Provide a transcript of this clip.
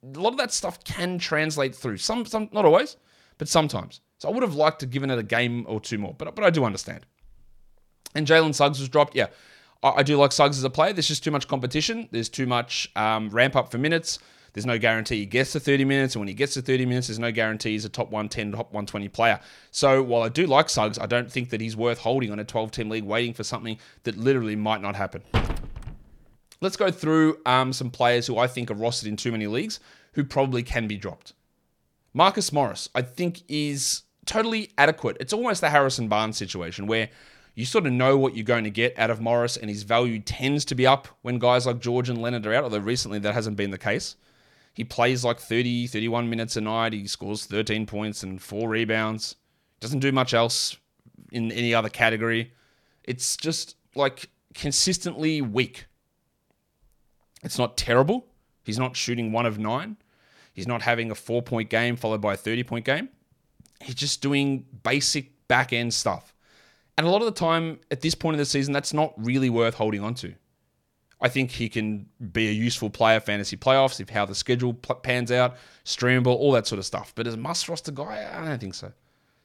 a lot of that stuff can translate through. Some, some not always, but sometimes. So I would have liked to have given it a game or two more. But but I do understand. And Jalen Suggs was dropped. Yeah, I, I do like Suggs as a player. There's just too much competition. There's too much um, ramp up for minutes. There's no guarantee he gets to 30 minutes. And when he gets to 30 minutes, there's no guarantee he's a top 110, top 120 player. So while I do like Suggs, I don't think that he's worth holding on a 12 team league waiting for something that literally might not happen. Let's go through um, some players who I think are rostered in too many leagues who probably can be dropped. Marcus Morris, I think, is totally adequate. It's almost the Harrison Barnes situation where you sort of know what you're going to get out of Morris and his value tends to be up when guys like George and Leonard are out, although recently that hasn't been the case. He plays like 30, 31 minutes a night. He scores 13 points and four rebounds. Doesn't do much else in any other category. It's just like consistently weak. It's not terrible. He's not shooting one of nine. He's not having a four point game followed by a 30 point game. He's just doing basic back end stuff. And a lot of the time at this point in the season, that's not really worth holding on to. I think he can be a useful player fantasy playoffs if how the schedule pans out, streamable, all that sort of stuff. But as a must roster guy, I don't think so.